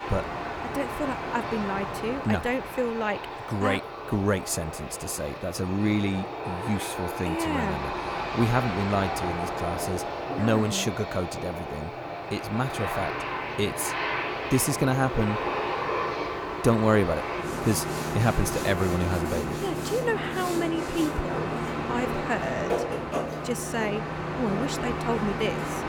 But I don't feel like I've been lied to. I don't feel like great, great sentence to say. That's a really useful thing to remember. We haven't been lied to in these classes no. no one sugarcoated everything it's matter of fact it's this is going to happen don't worry about it because it happens to everyone who has a baby yeah do you know how many people I've heard just say, "Oh I wish they told me this